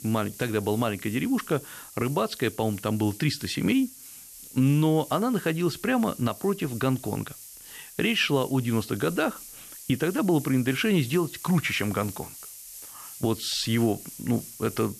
тогда была маленькая деревушка, рыбацкая, по-моему, там было 300 семей, но она находилась прямо напротив Гонконга. Речь шла о 90-х годах, и тогда было принято решение сделать круче, чем Гонконг вот с его, ну, это,